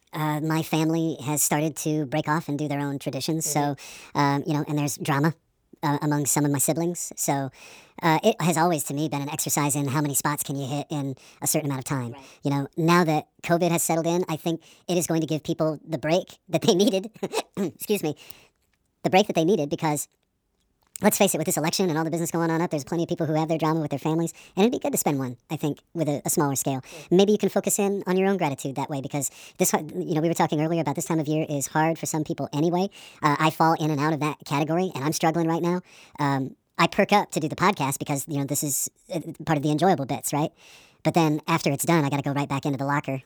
uh, my family has started to break off and do their own traditions. Mm-hmm. So, um, you know, and there's drama uh, among some of my siblings. So uh, it has always, to me, been an exercise in how many spots can you hit in a certain amount of time. Right. You know, now that. COVID has settled in. I think it is going to give people the break that they needed. Excuse me. The break that they needed because let's face it, with this election and all the business going on up, there's plenty of people who have their drama with their families. And it'd be good to spend one, I think. With a, a smaller scale. Maybe you can focus in on your own gratitude that way because this, you know, we were talking earlier about this time of year is hard for some people anyway. Uh, I fall in and out of that category and I'm struggling right now. Um, I perk up to do the podcast because, you know, this is part of the enjoyable bits, right? But then after it's done, I got to go right back into the locker,